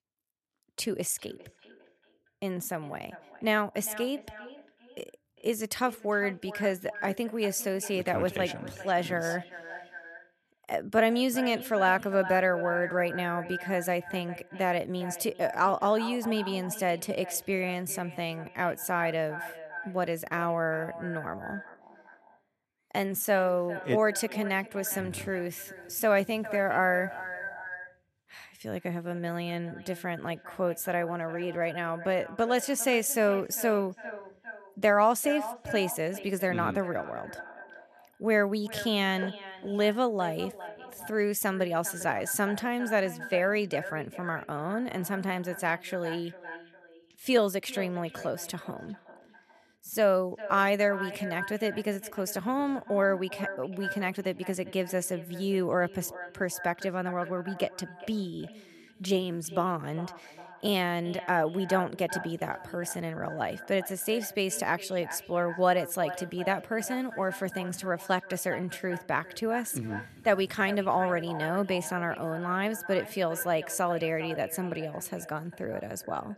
to escape in some way. Now, escape is a tough word because I think we associate the that quotation. with like pleasure. Yes but i'm using it for lack of a better word right now because i think that it means to i'll, I'll use maybe instead to experience something outside of what is our normal and so it, or to connect with some truth so i think there are i feel like i have a million different like quotes that i want to read right now but but let's just say so so they're all safe places because they're mm-hmm. not the real world where we can live a life through somebody else's eyes. Sometimes that is very different from our own and sometimes it's actually feels extremely close to home. So either we connect with it because it's close to home or we ca- we connect with it because it gives us a view or a pers- perspective on the world where we get to be James Bond. And uh, we don't get to be that person in real life, but it's a safe space to actually explore what it's like to be that person or for things to reflect a certain truth back to us mm-hmm. that we kind of already know based on our own lives but it feels like solidarity that somebody else has gone through it as well.